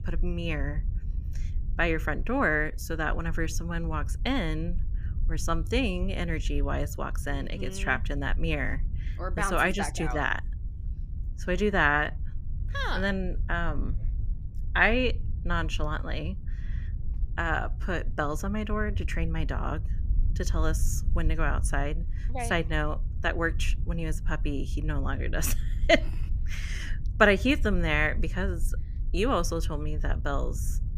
put a mirror by your front door so that whenever someone walks in where something energy wise walks in, it gets mm-hmm. trapped in that mirror. Or So I just back do out. that. So I do that. Huh. And then um, I nonchalantly uh, put bells on my door to train my dog to tell us when to go outside. Okay. Side note, that worked when he was a puppy, he no longer does But I keep them there because you also told me that bells